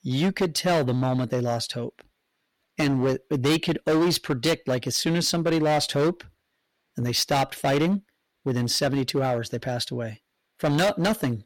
you could tell the moment they lost hope. And with, they could always predict, like, as soon as somebody lost hope and they stopped fighting, within 72 hours they passed away from no, nothing.